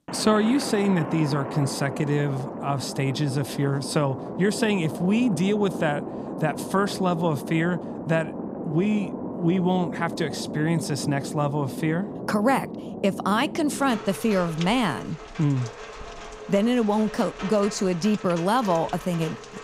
so are you saying that these are consecutive of stages of fear so you're saying if we deal with that that first level of fear that we we won't have to experience this next level of fear correct if i confront the fear of man mm. then it won't co- go to a deeper level of thinking